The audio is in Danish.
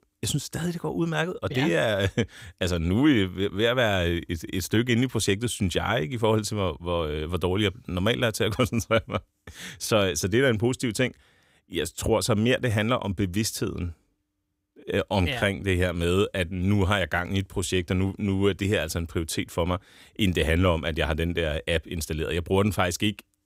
Jeg synes det stadig, det går udmærket. Og ja. det er. Altså nu, ved at være et, et stykke inde i projektet, synes jeg ikke i forhold til, hvor, hvor, hvor dårligt jeg normalt er til at koncentrere mig. Så, så det er da en positiv ting. Jeg tror så mere, det handler om bevidstheden omkring yeah. det her med, at nu har jeg gang i et projekt, og nu, nu, er det her altså en prioritet for mig, end det handler om, at jeg har den der app installeret. Jeg bruger den faktisk ikke,